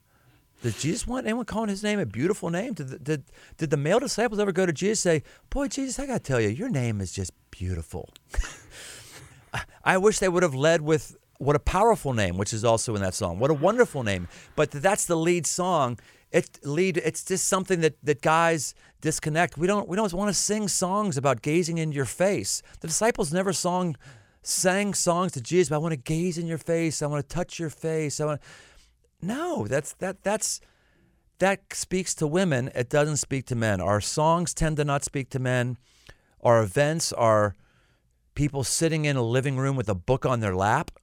Did Jesus want anyone calling his name a beautiful name? Did the, did, did the male disciples ever go to Jesus and say, Boy, Jesus, I got to tell you, your name is just beautiful? I, I wish they would have led with. What a powerful name, which is also in that song. What a wonderful name, but that's the lead song. It lead, it's just something that, that guys disconnect. We don't, we don't want to sing songs about gazing in your face. The disciples never song sang songs to Jesus, but I want to gaze in your face, I want to touch your face. I want No, that's, that, that's, that speaks to women. It doesn't speak to men. Our songs tend to not speak to men. Our events are people sitting in a living room with a book on their lap.